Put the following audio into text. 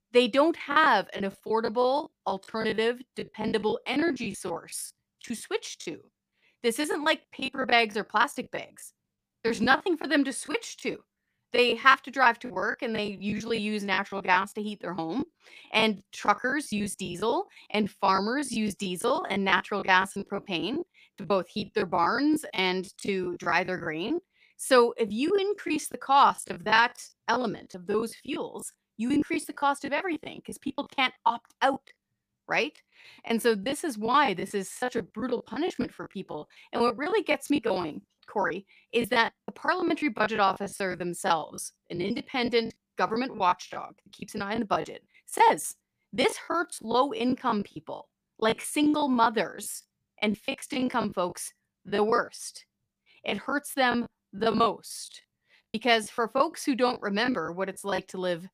They don't have an affordable, alternative, dependable energy source to switch to. This isn't like paper bags or plastic bags, there's nothing for them to switch to. They have to drive to work and they usually use natural gas to heat their home. And truckers use diesel and farmers use diesel and natural gas and propane to both heat their barns and to dry their grain. So, if you increase the cost of that element of those fuels, you increase the cost of everything because people can't opt out, right? And so, this is why this is such a brutal punishment for people. And what really gets me going. Corey, is that the parliamentary budget officer themselves, an independent government watchdog that keeps an eye on the budget, says this hurts low income people like single mothers and fixed income folks the worst. It hurts them the most because for folks who don't remember what it's like to live